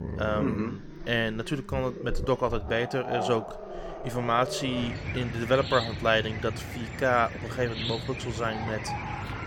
mm-hmm. En natuurlijk kan het met de dock altijd beter. Er is ook informatie in de developer-handleiding... dat 4K op een gegeven moment mogelijk zal zijn... met